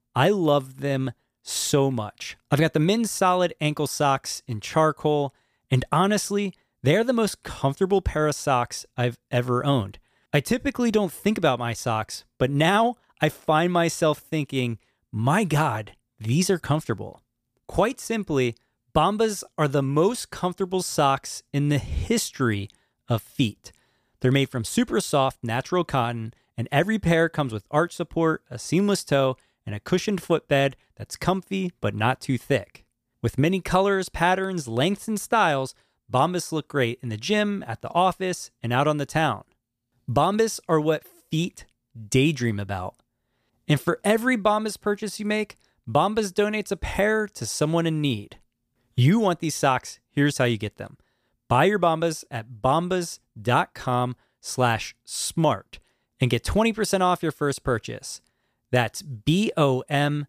I love them so much. I've got the men's solid ankle socks in charcoal, and honestly, they are the most comfortable pair of socks I've ever owned. I typically don't think about my socks, but now I find myself thinking, "My God, these are comfortable." Quite simply, Bombas are the most comfortable socks in the history of feet. They're made from super soft natural cotton, and every pair comes with arch support, a seamless toe, and a cushioned footbed that's comfy but not too thick. With many colors, patterns, lengths, and styles, Bombas look great in the gym, at the office, and out on the town. Bombas are what feet daydream about. And for every Bombas purchase you make, Bombas donates a pair to someone in need. You want these socks, here's how you get them. Buy your bombas at bombas.com slash smart and get twenty percent off your first purchase. That's B O M